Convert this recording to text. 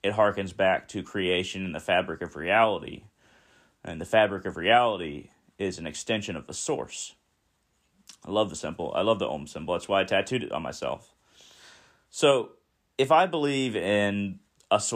it harkens back to creation and the fabric of reality, and the fabric of reality is an extension of the source. I love the symbol. I love the OM symbol. That's why I tattooed it on myself. So. If I believe in a